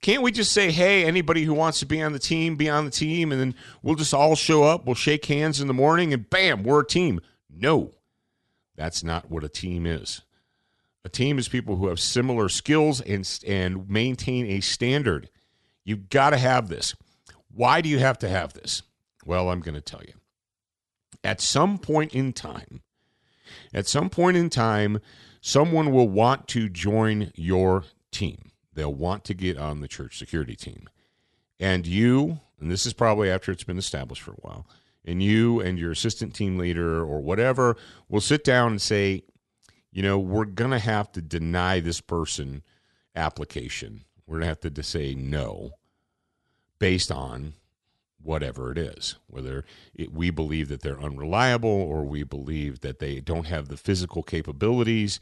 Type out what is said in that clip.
can't we just say hey anybody who wants to be on the team be on the team and then we'll just all show up we'll shake hands in the morning and bam we're a team no that's not what a team is a team is people who have similar skills and, and maintain a standard you've got to have this why do you have to have this well i'm going to tell you at some point in time at some point in time someone will want to join your team they'll want to get on the church security team and you and this is probably after it's been established for a while and you and your assistant team leader or whatever will sit down and say you know we're gonna have to deny this person application we're gonna have to say no based on Whatever it is, whether it, we believe that they're unreliable or we believe that they don't have the physical capabilities